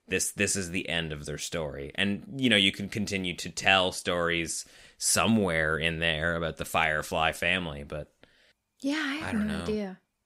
This this is the end of their story. And you know, you can continue to tell stories somewhere in there about the Firefly family, but yeah i have I no know. idea